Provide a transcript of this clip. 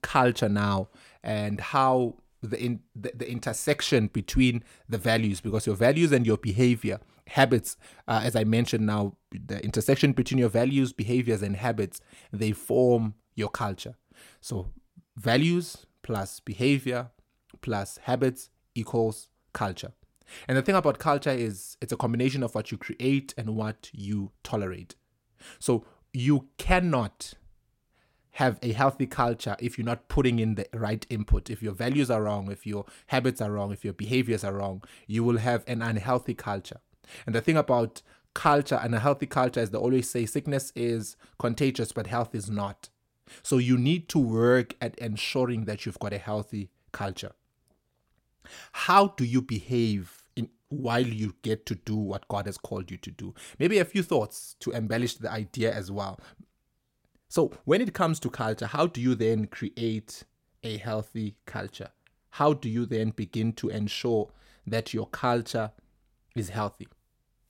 culture now and how the, in, the the intersection between the values because your values and your behavior habits uh, as i mentioned now the intersection between your values behaviors and habits they form your culture so values plus behavior plus habits equals culture and the thing about culture is it's a combination of what you create and what you tolerate so you cannot have a healthy culture if you're not putting in the right input. If your values are wrong, if your habits are wrong, if your behaviors are wrong, you will have an unhealthy culture. And the thing about culture and a healthy culture is they always say sickness is contagious, but health is not. So you need to work at ensuring that you've got a healthy culture. How do you behave in, while you get to do what God has called you to do? Maybe a few thoughts to embellish the idea as well. So, when it comes to culture, how do you then create a healthy culture? How do you then begin to ensure that your culture is healthy?